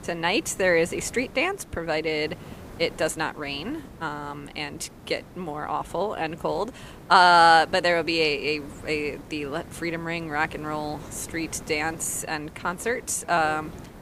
Tonight there is a street dance provided. It does not rain, um, and get more awful and cold. Uh, but there will be a a, a the Let Freedom Ring rock and roll street dance and concert. Um,